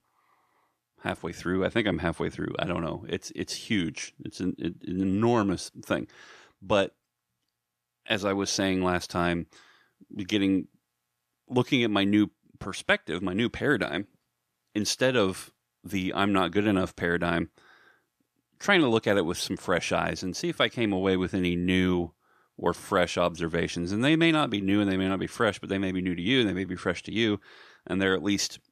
halfway through. I think I'm halfway through. I don't know. It's it's huge. It's an, it, an enormous thing, but as i was saying last time beginning looking at my new perspective my new paradigm instead of the i'm not good enough paradigm trying to look at it with some fresh eyes and see if i came away with any new or fresh observations and they may not be new and they may not be fresh but they may be new to you and they may be fresh to you and they're at least